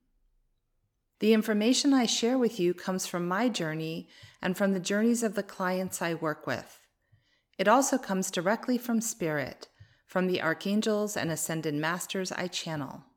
the information i share with you comes from my journey and from the journeys of the clients i work with it also comes directly from spirit, from the archangels and ascended masters I channel.